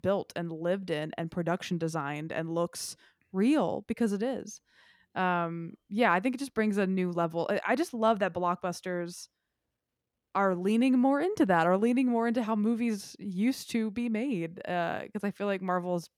built and lived in and production designed and looks real because it is. Um, yeah, I think it just brings a new level. I just love that Blockbusters are leaning more into that are leaning more into how movies used to be made uh, cuz i feel like marvel's